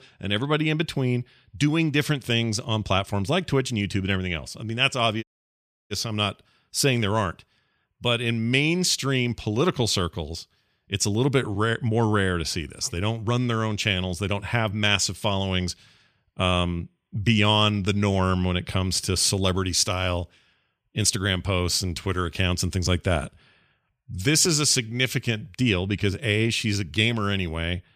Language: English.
and everybody in between doing different things on platforms like Twitch and YouTube and everything else. I mean, that's obvious. I'm not saying there aren't. But in mainstream political circles, it's a little bit rare more rare to see this. They don't run their own channels, they don't have massive followings um, beyond the norm when it comes to celebrity style. Instagram posts and Twitter accounts and things like that. This is a significant deal because A, she's a gamer anyway,